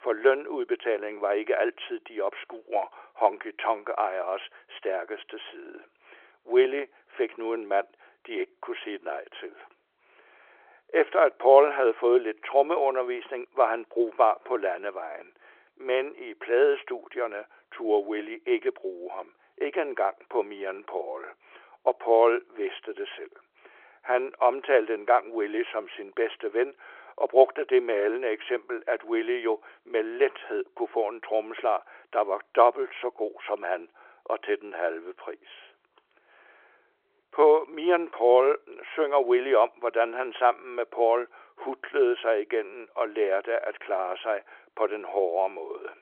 for lønudbetaling var ikke altid de obskure honky tonk stærkeste side. Willie fik nu en mand, de ikke kunne sige nej til. Efter at Paul havde fået lidt trommeundervisning, var han brugbar på landevejen. Men i pladestudierne turde Willie ikke bruge ham. Ikke engang på mere end Paul. Og Paul vidste det selv. Han omtalte engang Willie som sin bedste ven, og brugte det malende eksempel, at Willie jo med lethed kunne få en trommeslag, der var dobbelt så god som han, og til den halve pris. På Mian and Paul synger Willie om, hvordan han sammen med Paul hudlede sig igennem og lærte at klare sig på den hårde måde.